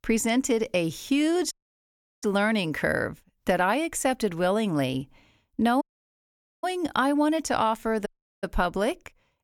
presented a huge learning curve that I accepted willingly, knowing I wanted to offer the public